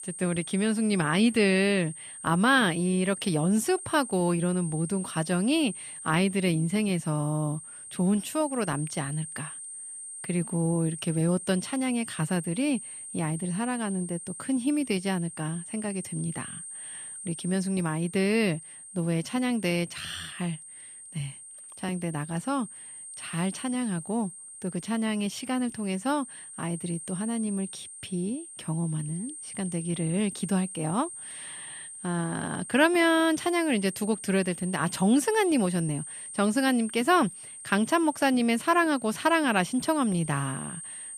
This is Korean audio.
어쨌든, 우리 김현숙님 아이들, 아마 이렇게 연습하고 이러는 모든 과정이 아이들의 인생에서 좋은 추억으로 남지 않을까. 그리고 이렇게 외웠던 찬양의 가사들이 이 아이들 살아가는데 또큰 힘이 되지 않을까 생각이 됩니다. 우리 김현숙님 아이들, 노의 찬양대에 잘, 네, 찬양대 나가서 잘 찬양하고, 또그 찬양의 시간을 통해서 아이들이 또 하나님을 깊이 경험하는 시간 되기를 기도할게요. 아, 그러면 찬양을 이제 두곡 들어야 될 텐데, 아, 정승아님 오셨네요. 정승아님께서 강찬 목사님의 사랑하고 사랑하라 신청합니다.